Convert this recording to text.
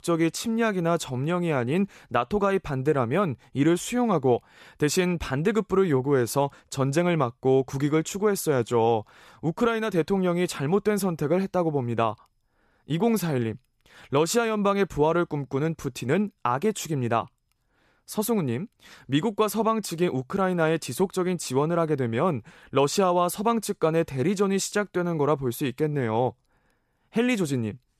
침략이나 점령이 아닌 나토가의 반대라면 이를 수용하고 대신 반대급부를 요구해서 전쟁을 막고 국익을 추구했어야죠. 우크라이나 대통령이 잘못된 선택을 했다고 봅니다. 2041님, 러시아 연방의 부활을 꿈꾸는 푸틴은 악의 축입니다. 서승우님, 미국과 서방 측이 우크라이나에 지속적인 지원을 하게 되면 러시아와 서방 측 간의 대리전이 시작되는 거라 볼수 있겠네요. 헨리 조지님,